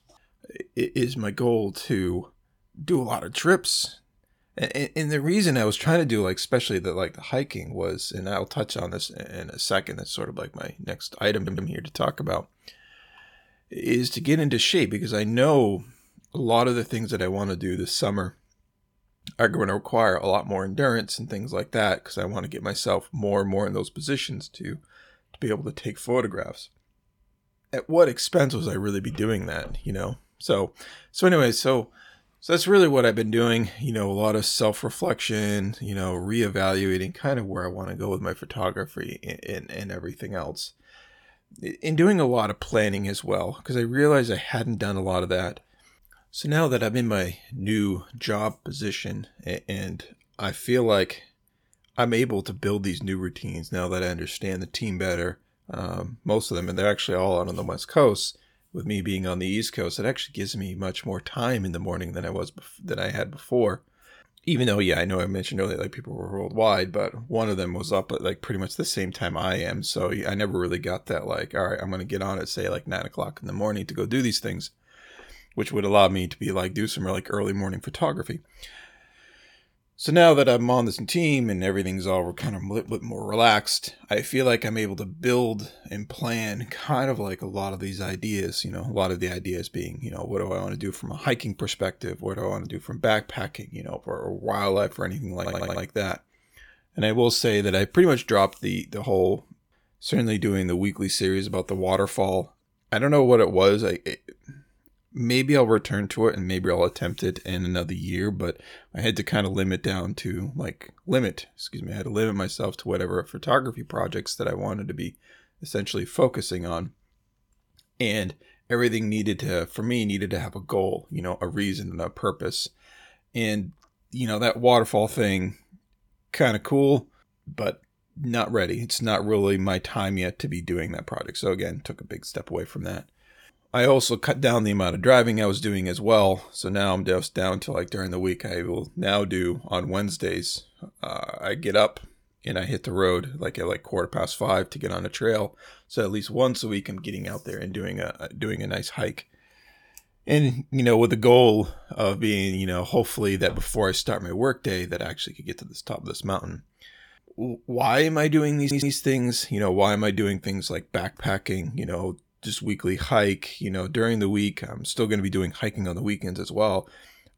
it is my goal to do a lot of trips and, and the reason i was trying to do like especially the like the hiking was and i'll touch on this in a second that's sort of like my next item here to talk about is to get into shape because i know a lot of the things that i want to do this summer are going to require a lot more endurance and things like that because I want to get myself more and more in those positions to to be able to take photographs. At what expense was I really be doing that, you know? So so anyway, so so that's really what I've been doing. You know, a lot of self-reflection, you know, reevaluating kind of where I want to go with my photography and, and, and everything else. And doing a lot of planning as well, because I realized I hadn't done a lot of that so now that i'm in my new job position and i feel like i'm able to build these new routines now that i understand the team better um, most of them and they're actually all out on the west coast with me being on the east coast it actually gives me much more time in the morning than i was bef- than i had before even though yeah i know i mentioned earlier like people were worldwide but one of them was up at like pretty much the same time i am so i never really got that like all right i'm gonna get on at say like 9 o'clock in the morning to go do these things which would allow me to be like do some like early morning photography. So now that I'm on this team and everything's all we're kind of a little bit more relaxed, I feel like I'm able to build and plan kind of like a lot of these ideas. You know, a lot of the ideas being, you know, what do I want to do from a hiking perspective? What do I want to do from backpacking? You know, or wildlife or anything like that. And I will say that I pretty much dropped the, the whole certainly doing the weekly series about the waterfall. I don't know what it was. I. It, Maybe I'll return to it, and maybe I'll attempt it in another year. But I had to kind of limit down to like limit. Excuse me. I had to limit myself to whatever photography projects that I wanted to be essentially focusing on, and everything needed to for me needed to have a goal, you know, a reason, and a purpose. And you know that waterfall thing, kind of cool, but not ready. It's not really my time yet to be doing that project. So again, took a big step away from that. I also cut down the amount of driving I was doing as well. So now I'm just down to like during the week I will now do on Wednesdays uh, I get up and I hit the road like at like quarter past 5 to get on a trail. So at least once a week I'm getting out there and doing a doing a nice hike. And you know with the goal of being, you know, hopefully that before I start my work day that I actually could get to the top of this mountain. Why am I doing these things? You know, why am I doing things like backpacking, you know, just weekly hike you know during the week i'm still going to be doing hiking on the weekends as well